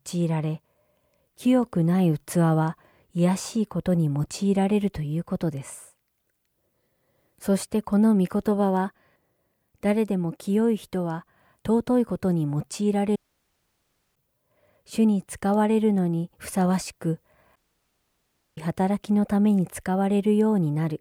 いられ、清くない器は癒しいことに用いられるということです。そしてこの御言葉は、誰でも清い人は尊いことに用いられ、主に使われるのにふさわしく、働きのために使われるようになる